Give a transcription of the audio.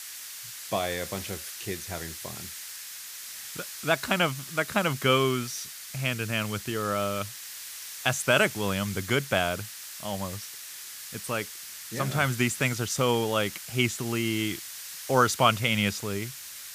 by a bunch of kids having fun that kind of that kind of goes hand in hand with your uh, aesthetic william the good bad almost it's like yeah. sometimes these things are so like hastily or spontaneously